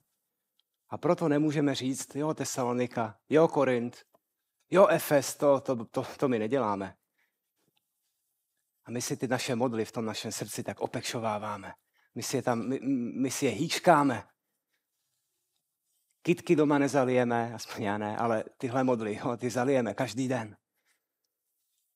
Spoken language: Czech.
A proto nemůžeme říct, jo, Tesalonika, jo, Korint, jo, Efes, to to, to to my neděláme. A my si ty naše modly v tom našem srdci tak opekšováváme. My si je, my, my je hýčkáme. Kytky doma nezalijeme, aspoň já ne, ale tyhle modly, jo, ty zalijeme každý den.